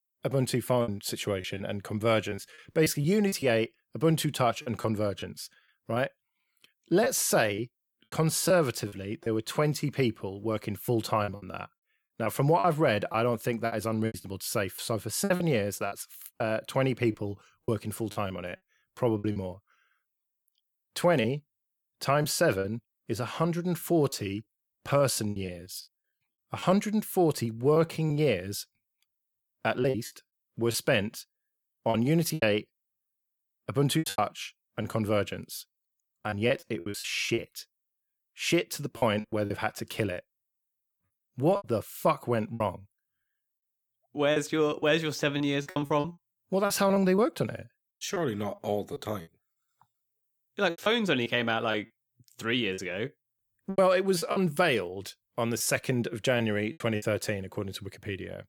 Ubuntu Phone situation and Convergence, basically Unity 8, Ubuntu Touch and Convergence, right? Let's say conservatively there were 20 people working full time on that. Now, from what I've read, I don't think that is unreasonable to say. So, for seven years, that's uh, 20 people working full time on it, probably more. 20 times seven is 140 person years. 140 working years, at least, were spent on Unity 8, Ubuntu Touch, and Convergence. And yet, it was shit. Shit to the point where they've had to kill it. What the fuck went wrong? Where's your where's your 7 years come from? Well, that's how long they worked on it. Surely not all the time. Like phones only came out like 3 years ago. Well, it was unveiled on the 2nd of January 2013 according to Wikipedia.